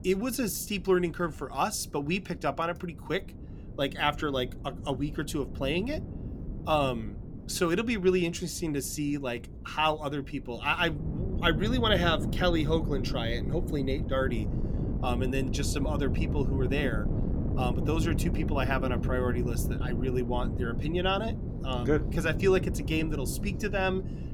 it was a steep learning curve for us, but we picked up on it pretty quick, like after like a, a week or two of playing it. Um so it'll be really interesting to see like how other people. I, I, w- I really want to have Kelly Hoagland try it, and hopefully Nate Darty. um, and then just some other people who are there. Um, but those are two people I have on a priority list that I really want their opinion on it. because um, I feel like it's a game that'll speak to them,